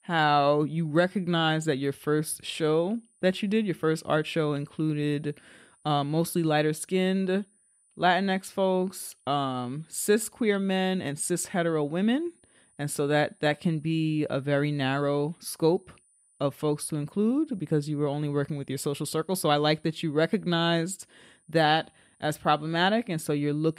how you recognize that your first show that you did, your first art show included um, mostly lighter skinned Latinx folks, um, cis queer men, and cis hetero women. And so that, that can be a very narrow scope of folks to include because you were only working with your social circle. So I like that you recognized that as problematic. And so you're